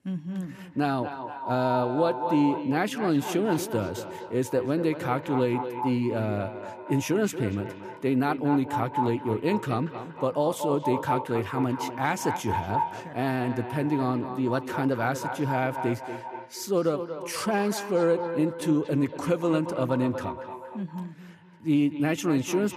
now uh, what the national insurance does is that when they calculate the uh, insurance payment, they not only calculate your income, but also they calculate how much assets you have. Sure. And depending on the, what kind of assets you have, they sort of transfer it into an equivalent of an income. Mm-hmm. The natural